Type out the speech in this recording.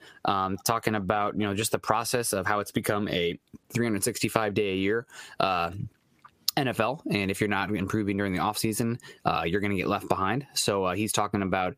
um, talking about you know just the process of how it's become a 365 day a year uh, NFL, and if you're not improving during the offseason, season, uh, you're going to get left behind. So uh, he's talking about